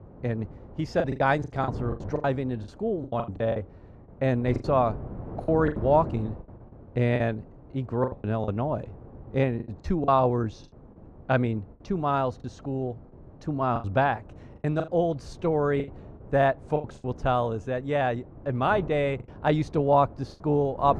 and he said the guidance counselor was driving into school one day and they saw Corey walking, and he grew up in Illinois. And two hours, I mean, two miles to school, two miles back. And the old story that folks will tell is that yeah in my day i used to walk to school